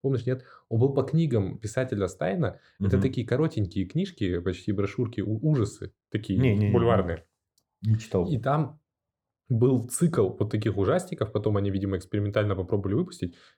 Помнишь, нет? Он был по книгам писателя Стайна. У-у-u. Это такие коротенькие книжки, почти брошюрки, ужасы такие, не, не, не. бульварные. Не, не читал. И там был цикл вот таких ужастиков, потом они, видимо, экспериментально попробовали выпустить